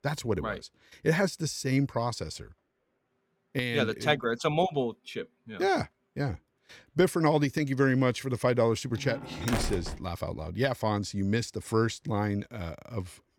That's what it right. was. It has the same processor. And yeah, the it, Tegra. It's a mobile chip. Yeah. Yeah. Yeah. Biff Rinaldi. Thank you very much for the $5 super chat. He says, laugh out loud. Yeah. Fonz, you missed the first line uh, of